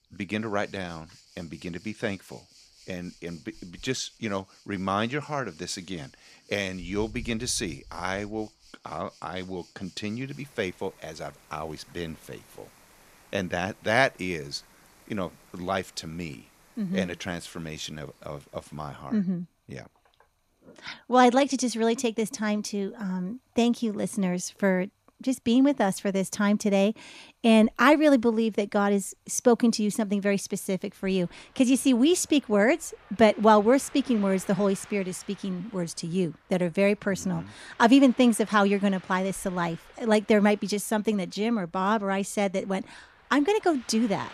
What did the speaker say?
begin to write down and begin to be thankful. And, and be, just you know remind your heart of this again, and you'll begin to see. I will I'll, I will continue to be faithful as I've always been faithful, and that that is you know life to me mm-hmm. and a transformation of of, of my heart. Mm-hmm. Yeah. Well, I'd like to just really take this time to um, thank you, listeners, for just being with us for this time today and I really believe that God has spoken to you something very specific for you because you see we speak words but while we're speaking words the Holy Spirit is speaking words to you that are very personal mm-hmm. of even things of how you're going to apply this to life like there might be just something that Jim or Bob or I said that went I'm gonna go do that